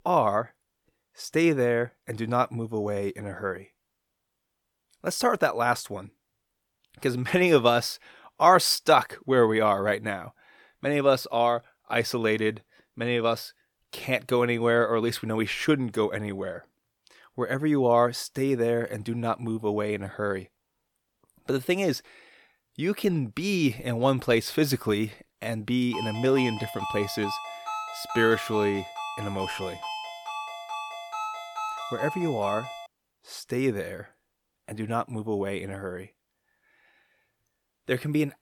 are, Stay there and do not move away in a hurry. Let's start with that last one because many of us are stuck where we are right now. Many of us are isolated. Many of us can't go anywhere, or at least we know we shouldn't go anywhere. Wherever you are, stay there and do not move away in a hurry. But the thing is, you can be in one place physically and be in a million different places spiritually and emotionally. Wherever you are, stay there and do not move away in a hurry. There can be an